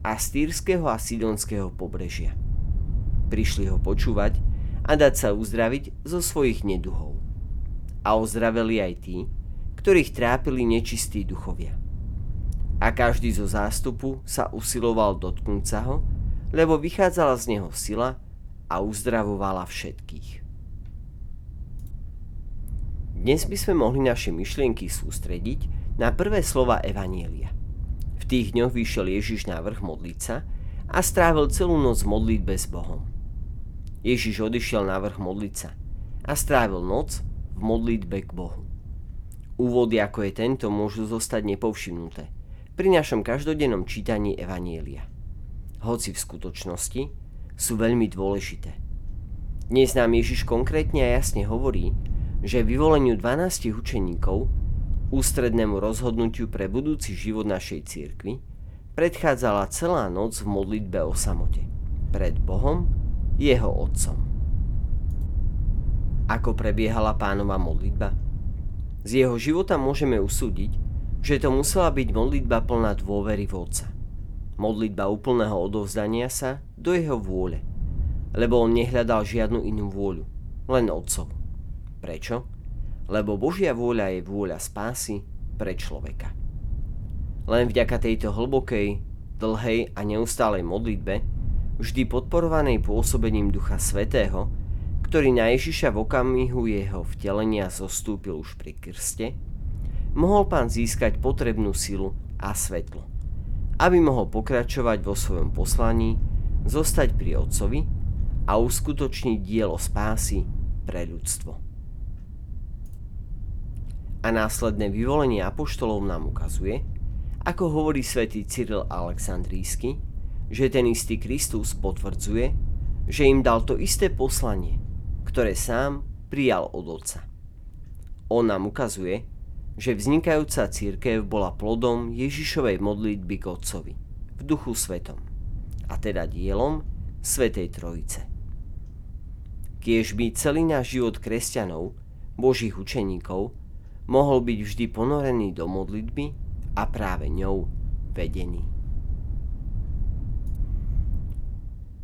a z Týrského a Sidonského pobrežia. Prišli ho počúvať a dať sa uzdraviť zo svojich neduhov. A uzdravili aj tí, ktorých trápili nečistí duchovia. A každý zo zástupu sa usiloval dotknúť sa ho, lebo vychádzala z neho sila a uzdravovala všetkých. Dnes by sme mohli naše myšlienky sústrediť na prvé slova Evanielia. V tých dňoch vyšiel Ježiš na vrch modlica a strávil celú noc modliť bez Bohom. Ježiš odišiel na vrch modlica a strávil noc v modlitbe k Bohu. Úvody ako je tento môžu zostať nepovšimnuté pri našom každodennom čítaní Evanielia. Hoci v skutočnosti sú veľmi dôležité. Dnes nám Ježiš konkrétne a jasne hovorí, že v vyvoleniu 12 učeníkov ústrednému rozhodnutiu pre budúci život našej církvy predchádzala celá noc v modlitbe o samote pred Bohom jeho Otcom. Ako prebiehala pánova modlitba? Z jeho života môžeme usúdiť, že to musela byť modlitba plná dôvery v Otca. Modlitba úplného odovzdania sa do jeho vôle, lebo on nehľadal žiadnu inú vôľu, len Otcovu. Prečo? Lebo Božia vôľa je vôľa spásy pre človeka. Len vďaka tejto hlbokej, dlhej a neustálej modlitbe vždy podporovanej pôsobením Ducha Svetého, ktorý na Ježiša v okamihu jeho vtelenia zostúpil už pri krste, mohol pán získať potrebnú silu a svetlo, aby mohol pokračovať vo svojom poslaní, zostať pri otcovi a uskutočniť dielo spásy pre ľudstvo. A následné vyvolenie apoštolov nám ukazuje, ako hovorí svätý Cyril Aleksandrísky že ten istý Kristus potvrdzuje, že im dal to isté poslanie, ktoré sám prijal od Otca. On nám ukazuje, že vznikajúca církev bola plodom Ježišovej modlitby k Otcovi v duchu svetom a teda dielom Svetej Trojice. Kiež by celý náš život kresťanov, božích učeníkov, mohol byť vždy ponorený do modlitby a práve ňou vedený.